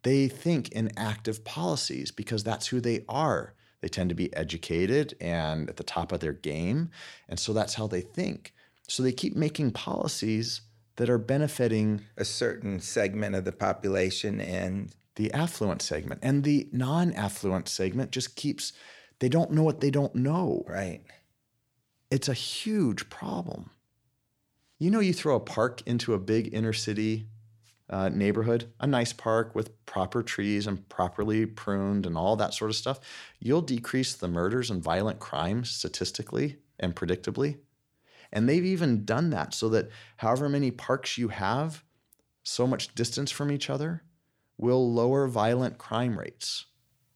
they think in active policies because that's who they are. They tend to be educated and at the top of their game. And so that's how they think. So they keep making policies that are benefiting a certain segment of the population and. The affluent segment and the non affluent segment just keeps, they don't know what they don't know. Right. It's a huge problem. You know, you throw a park into a big inner city uh, neighborhood, a nice park with proper trees and properly pruned and all that sort of stuff, you'll decrease the murders and violent crimes statistically and predictably. And they've even done that so that however many parks you have, so much distance from each other, will lower violent crime rates